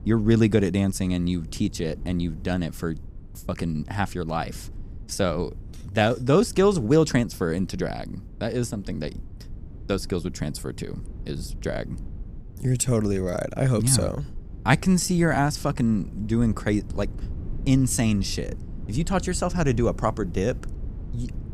You're really good at dancing and you teach it and you've done it for fucking half your life. So th- those skills will transfer into drag. That is something that those skills would transfer to is drag. You're totally right. I hope yeah. so. I can see your ass fucking doing crazy, like insane shit. If you taught yourself how to do a proper dip, you-